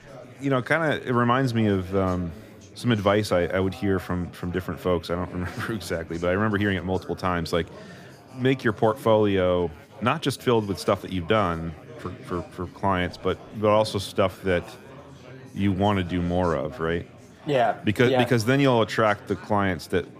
you know, kind of, it reminds me of um, some advice I, I would hear from from different folks. I don't remember exactly, but I remember hearing it multiple times. Like, make your portfolio not just filled with stuff that you've done for for for clients, but but also stuff that you want to do more of. Right. Yeah. because yeah. because then you'll attract the clients that